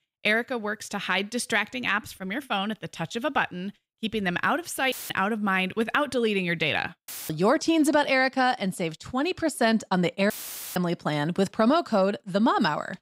erica works to hide distracting apps from your phone at the touch of a button keeping them out of sight and out of mind without deleting your data tell your teens about erica and save 20% on the erica family plan with promo code the